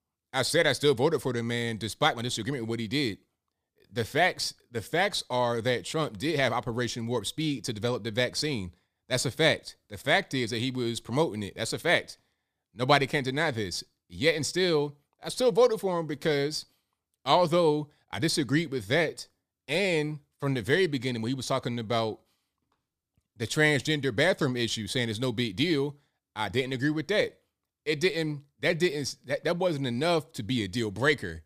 i said i still voted for the man despite my disagreement with what he did the facts the facts are that trump did have operation warp speed to develop the vaccine that's a fact the fact is that he was promoting it that's a fact nobody can deny this yet and still i still voted for him because although i disagreed with that and from the very beginning when he was talking about the transgender bathroom issue saying it's no big deal i didn't agree with that it didn't that didn't that, that wasn't enough to be a deal breaker